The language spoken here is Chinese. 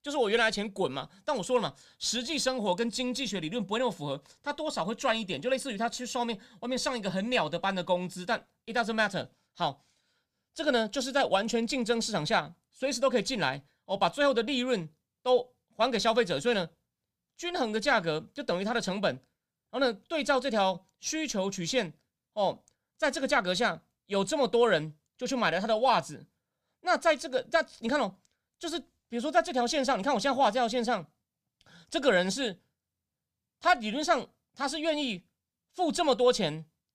就是我原来钱滚嘛，但我说了嘛，实际生活跟经济学理论不会那么符合，他多少会赚一点，就类似于他去上面外面上一个很鸟的班的工资，但 it doesn't matter。好，这个呢，就是在完全竞争市场下，随时都可以进来，哦，把最后的利润都还给消费者，所以呢，均衡的价格就等于它的成本。然后呢，对照这条需求曲线，哦，在这个价格下，有这么多人就去买了他的袜子。那在这个，在你看哦，就是。比如说，在这条线上，你看我现在画这条线上，这个人是，他理论上他是愿意付这么多钱